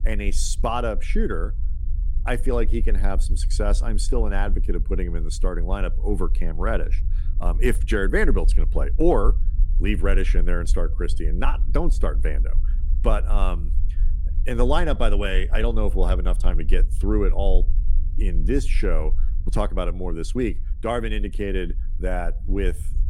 and a spot up shooter I feel like he can have some success I'm still an advocate of putting him in the starting lineup over Cam Reddish um, if Jared Vanderbilt's going to play or Leave Reddish in there and start Christie, and not don't start Vando. But um in the lineup, by the way, I don't know if we'll have enough time to get through it all in this show. We'll talk about it more this week. Darwin indicated that with